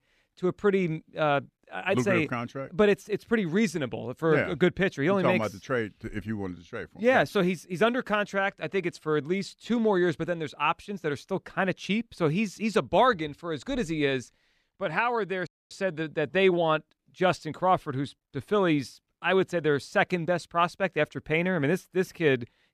to a pretty uh, I'd say, contract. but it's, it's pretty reasonable for yeah. a good pitcher. He only You're talking makes... about the trade to, if you wanted to trade for him. Yeah, yeah, so he's he's under contract. I think it's for at least two more years, but then there's options that are still kind of cheap. So he's he's a bargain for as good as he is. But Howard there said that that they want Justin Crawford, who's the Phillies. I would say their second best prospect after Painter. I mean this this kid,